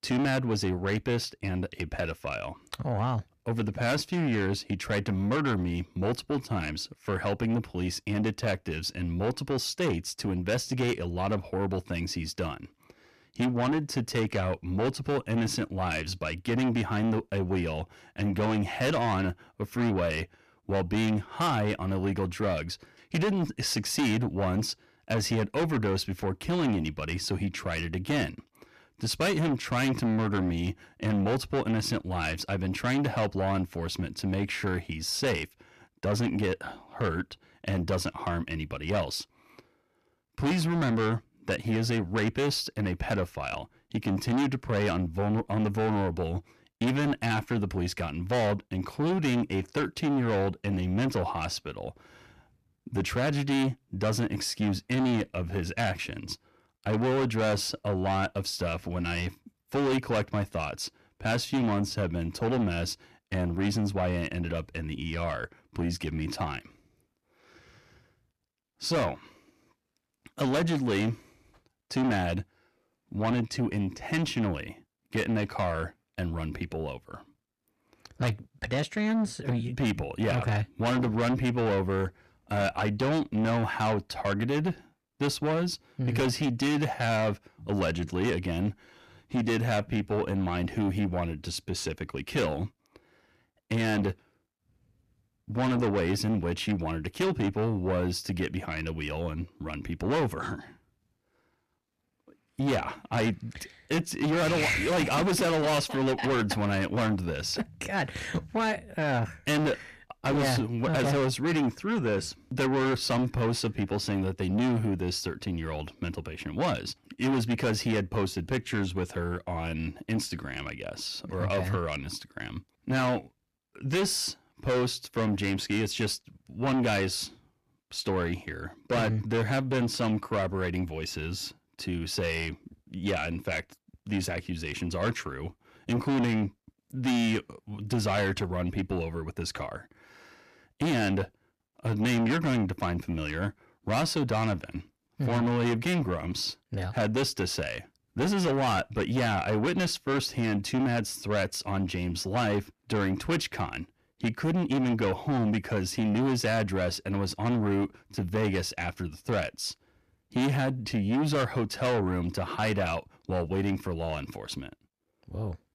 Tumad was a rapist and a pedophile. Oh wow! Over the past few years, he tried to murder me multiple times for helping the police and detectives in multiple states to investigate a lot of horrible things he's done. He wanted to take out multiple innocent lives by getting behind the, a wheel and going head on a freeway. While being high on illegal drugs, he didn't succeed once as he had overdosed before killing anybody, so he tried it again. Despite him trying to murder me and multiple innocent lives, I've been trying to help law enforcement to make sure he's safe, doesn't get hurt, and doesn't harm anybody else. Please remember that he is a rapist and a pedophile. He continued to prey on, vul- on the vulnerable even after the police got involved including a 13 year old in a mental hospital the tragedy doesn't excuse any of his actions i will address a lot of stuff when i fully collect my thoughts past few months have been total mess and reasons why i ended up in the er please give me time so allegedly too mad wanted to intentionally get in a car and run people over. Like pedestrians? People, yeah. Okay. Wanted to run people over. Uh, I don't know how targeted this was mm-hmm. because he did have, allegedly, again, he did have people in mind who he wanted to specifically kill. And one of the ways in which he wanted to kill people was to get behind a wheel and run people over. Yeah, I it's you're at a like I was at a loss for l- words when I learned this. God, what? Uh, and I yeah, was okay. as I was reading through this, there were some posts of people saying that they knew who this 13 year old mental patient was. It was because he had posted pictures with her on Instagram, I guess, or okay. of her on Instagram. Now, this post from Jameski, it's just one guy's story here, but mm-hmm. there have been some corroborating voices. To say, yeah, in fact, these accusations are true, including the desire to run people over with his car. And a name you're going to find familiar, Ross O'Donovan, mm-hmm. formerly of Game Grumps, yeah. had this to say This is a lot, but yeah, I witnessed firsthand two Mads threats on James' life during TwitchCon. He couldn't even go home because he knew his address and was en route to Vegas after the threats. He had to use our hotel room to hide out while waiting for law enforcement. Whoa.